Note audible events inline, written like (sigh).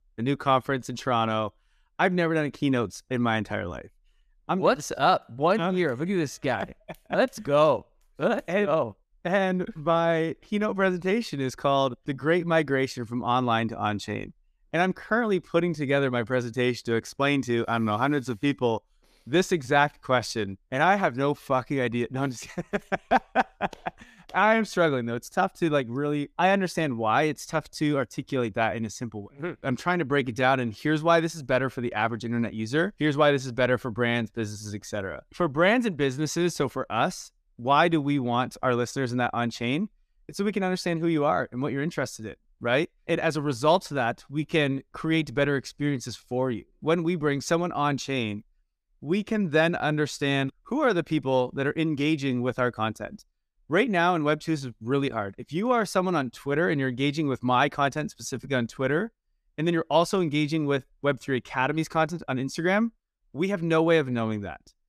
the new conference in Toronto. I've never done a keynotes in my entire life. I'm What's just, up? One um, year. Look at this guy. Let's go. Let's and, go. and my (laughs) keynote presentation is called The Great Migration from Online to On Chain. And I'm currently putting together my presentation to explain to, I don't know, hundreds of people this exact question. And I have no fucking idea. No, i (laughs) I am struggling though. It's tough to like really, I understand why it's tough to articulate that in a simple way. I'm trying to break it down, and here's why this is better for the average internet user. Here's why this is better for brands, businesses, et cetera. For brands and businesses, so for us, why do we want our listeners in that on chain? It's so we can understand who you are and what you're interested in, right? And as a result of that, we can create better experiences for you. When we bring someone on chain, we can then understand who are the people that are engaging with our content. Right now in Web2 is really hard. If you are someone on Twitter and you're engaging with my content specifically on Twitter, and then you're also engaging with Web3 Academy's content on Instagram, we have no way of knowing that.